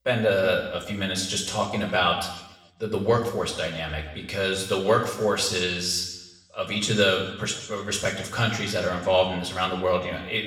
a, a few minutes just talking about the, the workforce dynamic because the workforce is. Of each of the respective countries that are involved in this around the world, you know it,